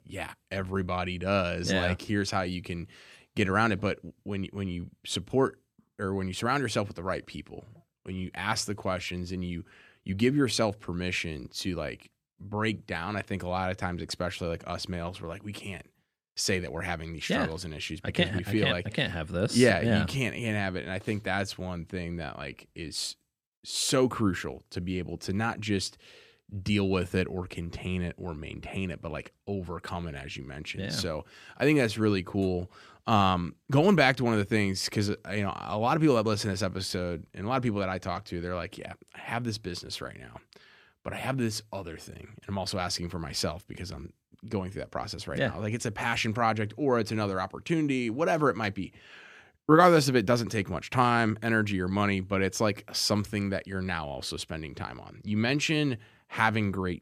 yeah everybody does yeah. like here's how you can get around it but when you when you support or when you surround yourself with the right people when you ask the questions and you you give yourself permission to like break down I think a lot of times especially like us males we're like we can't say that we're having these struggles yeah. and issues because I can't, we feel I can't, like I can't have this yeah, yeah. you can't can have it and I think that's one thing that like is so crucial to be able to not just deal with it or contain it or maintain it but like overcome it as you mentioned yeah. so I think that's really cool um going back to one of the things because you know a lot of people that listen to this episode and a lot of people that I talk to they're like yeah I have this business right now but I have this other thing and I'm also asking for myself because I'm going through that process right yeah. now like it's a passion project or it's another opportunity whatever it might be regardless if it doesn't take much time energy or money but it's like something that you're now also spending time on you mentioned having great